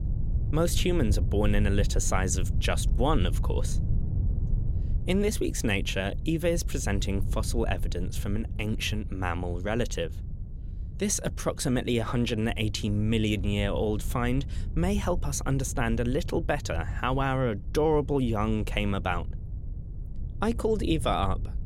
Most humans are born in a litter size of just one, of course. In this week's Nature, Eva is presenting fossil evidence from an ancient mammal relative. This approximately 180 million year old find may help us understand a little better how our adorable young came about. I called Eva up